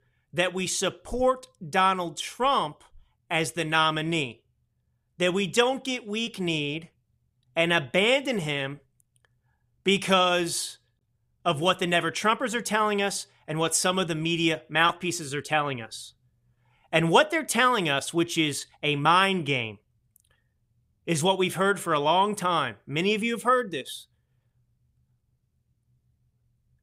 that we support Donald Trump as the nominee, that we don't get weak-kneed and abandon him because. Of what the never Trumpers are telling us and what some of the media mouthpieces are telling us. And what they're telling us, which is a mind game, is what we've heard for a long time. Many of you have heard this.